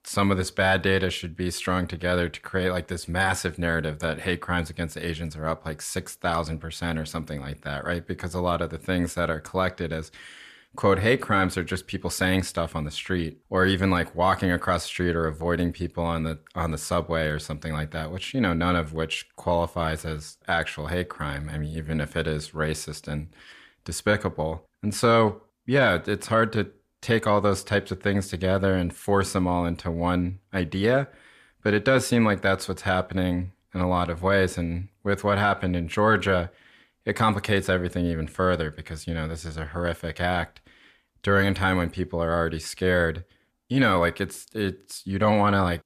some of this bad data should be strung together to create like this massive narrative that hate crimes against Asians are up like six thousand percent or something like that, right? Because a lot of the things that are collected as quote hate crimes are just people saying stuff on the street, or even like walking across the street or avoiding people on the on the subway or something like that, which you know, none of which qualifies as actual hate crime. I mean, even if it is racist and despicable. And so, yeah, it's hard to take all those types of things together and force them all into one idea. But it does seem like that's what's happening in a lot of ways and with what happened in Georgia, it complicates everything even further because you know this is a horrific act during a time when people are already scared. You know, like it's it's you don't want to like